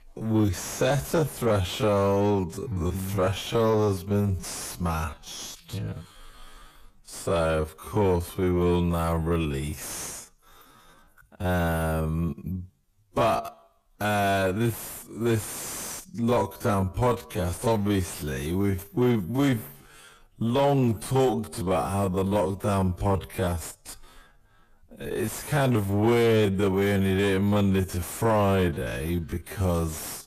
We set a threshold. The mm-hmm. threshold has been smashed. Yeah. So, of course, we will now release. Um, but uh, this this lockdown podcast, obviously, we've, we've we've long talked about how the lockdown podcast It's kind of weird that we only do it Monday to Friday because